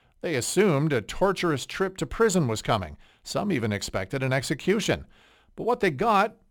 They assumed a torturous trip to prison was coming. Some even expected an execution. But what they got